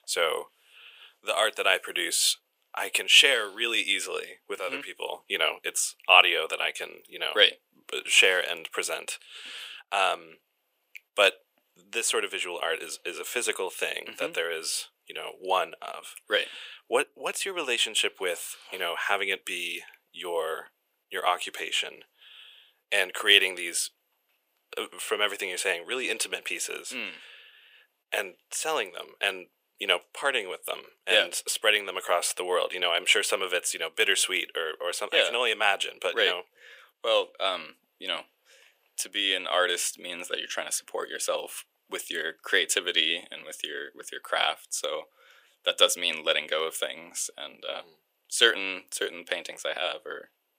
So the art that I produce, I can share really easily with mm-hmm. other people. You know, it's audio that I can, you know, right. b- share and present. Um but this sort of visual art is is a physical thing mm-hmm. that there is, you know, one of. Right. What what's your relationship with, you know, having it be your your occupation and creating these from everything you're saying, really intimate pieces mm. and selling them and, you know, parting with them and yeah. spreading them across the world. You know, I'm sure some of it's, you know, bittersweet or, or something yeah. I can only imagine, but right. you know, well, um, you know, to be an artist means that you're trying to support yourself with your creativity and with your, with your craft. So that does mean letting go of things and uh, mm. certain, certain paintings I have are,